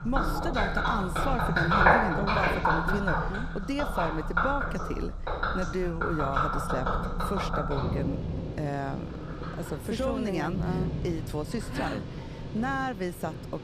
Måste de ta ansvar för den handlingen då, mm. bara för att de är kvinnor? Mm. Mm. Och det för mig tillbaka till när du och jag hade släppt första boken, eh, alltså Försoningen, försoningen äh. i Två systrar. när vi satt